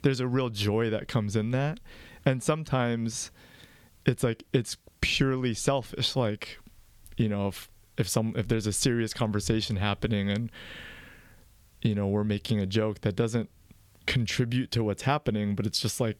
there's a real joy that comes in that and sometimes it's like it's purely selfish like you know if if some if there's a serious conversation happening and you know we're making a joke that doesn't contribute to what's happening but it's just